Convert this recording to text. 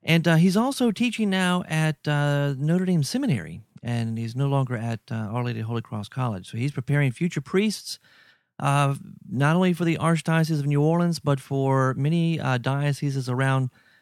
and uh, he's also teaching now at uh, notre dame seminary and he's no longer at uh, our lady holy cross college so he's preparing future priests uh, not only for the archdiocese of New Orleans, but for many uh, dioceses around